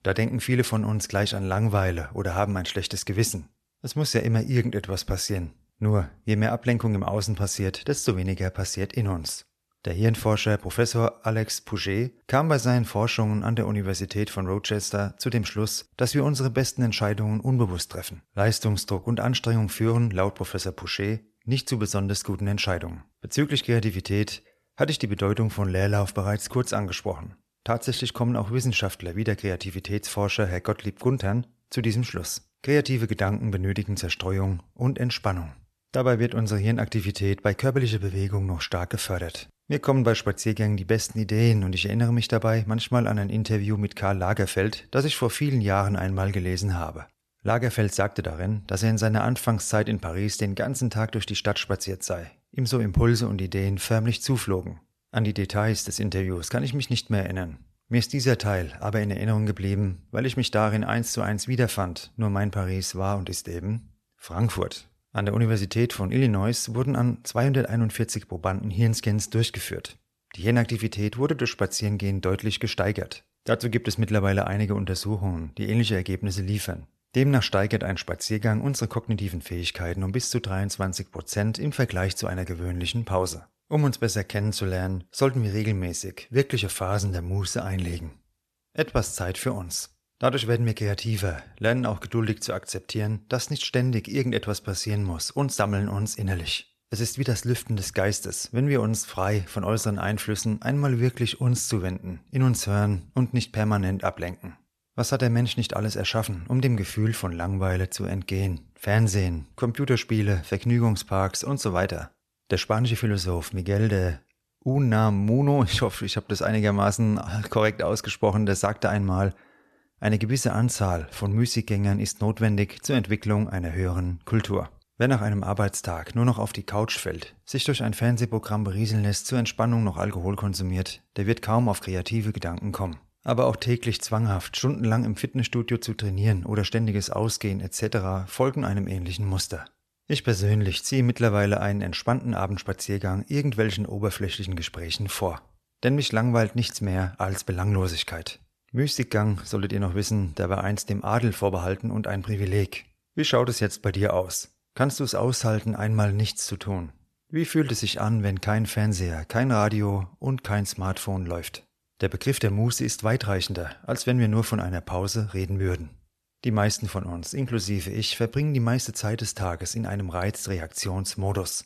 da denken viele von uns gleich an Langeweile oder haben ein schlechtes Gewissen. Es muss ja immer irgendetwas passieren. Nur je mehr Ablenkung im Außen passiert, desto weniger passiert in uns. Der Hirnforscher Professor Alex Pouget kam bei seinen Forschungen an der Universität von Rochester zu dem Schluss, dass wir unsere besten Entscheidungen unbewusst treffen. Leistungsdruck und Anstrengung führen laut Professor Pouget nicht zu besonders guten Entscheidungen. Bezüglich Kreativität hatte ich die Bedeutung von Leerlauf bereits kurz angesprochen. Tatsächlich kommen auch Wissenschaftler wie der Kreativitätsforscher Herr Gottlieb Guntern zu diesem Schluss. Kreative Gedanken benötigen Zerstreuung und Entspannung. Dabei wird unsere Hirnaktivität bei körperlicher Bewegung noch stark gefördert. Mir kommen bei Spaziergängen die besten Ideen und ich erinnere mich dabei manchmal an ein Interview mit Karl Lagerfeld, das ich vor vielen Jahren einmal gelesen habe. Lagerfeld sagte darin, dass er in seiner Anfangszeit in Paris den ganzen Tag durch die Stadt spaziert sei ihm so Impulse und Ideen förmlich zuflogen. An die Details des Interviews kann ich mich nicht mehr erinnern. Mir ist dieser Teil aber in Erinnerung geblieben, weil ich mich darin eins zu eins wiederfand, nur mein Paris war und ist eben Frankfurt. An der Universität von Illinois wurden an 241 Probanden Hirnscans durchgeführt. Die Hirnaktivität wurde durch Spazierengehen deutlich gesteigert. Dazu gibt es mittlerweile einige Untersuchungen, die ähnliche Ergebnisse liefern. Demnach steigert ein Spaziergang unsere kognitiven Fähigkeiten um bis zu 23 Prozent im Vergleich zu einer gewöhnlichen Pause. Um uns besser kennenzulernen, sollten wir regelmäßig wirkliche Phasen der Muße einlegen. Etwas Zeit für uns. Dadurch werden wir kreativer, lernen auch geduldig zu akzeptieren, dass nicht ständig irgendetwas passieren muss und sammeln uns innerlich. Es ist wie das Lüften des Geistes, wenn wir uns frei von äußeren Einflüssen einmal wirklich uns zuwenden, in uns hören und nicht permanent ablenken. Was hat der Mensch nicht alles erschaffen, um dem Gefühl von Langweile zu entgehen? Fernsehen, Computerspiele, Vergnügungsparks und so weiter. Der spanische Philosoph Miguel de Unamuno, ich hoffe, ich habe das einigermaßen korrekt ausgesprochen, der sagte einmal, eine gewisse Anzahl von Müßiggängern ist notwendig zur Entwicklung einer höheren Kultur. Wer nach einem Arbeitstag nur noch auf die Couch fällt, sich durch ein Fernsehprogramm berieseln lässt, zur Entspannung noch Alkohol konsumiert, der wird kaum auf kreative Gedanken kommen aber auch täglich zwanghaft, stundenlang im Fitnessstudio zu trainieren oder ständiges Ausgehen etc. folgen einem ähnlichen Muster. Ich persönlich ziehe mittlerweile einen entspannten Abendspaziergang irgendwelchen oberflächlichen Gesprächen vor. Denn mich langweilt nichts mehr als Belanglosigkeit. Müßiggang solltet ihr noch wissen, da war einst dem Adel vorbehalten und ein Privileg. Wie schaut es jetzt bei dir aus? Kannst du es aushalten, einmal nichts zu tun? Wie fühlt es sich an, wenn kein Fernseher, kein Radio und kein Smartphone läuft? Der Begriff der Muße ist weitreichender, als wenn wir nur von einer Pause reden würden. Die meisten von uns, inklusive ich, verbringen die meiste Zeit des Tages in einem Reizreaktionsmodus.